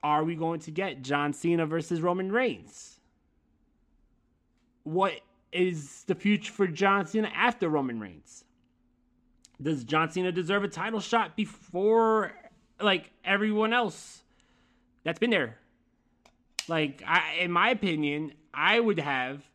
Are we going to get John Cena versus Roman Reigns? What is the future for John Cena after Roman Reigns? Does John Cena deserve a title shot before, like, everyone else that's been there? Like, I, in my opinion, I would have